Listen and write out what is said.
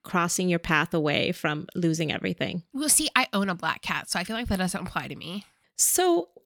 crossing your path away from losing everything. Well, see, I own a black cat, so I feel like that doesn't apply to me so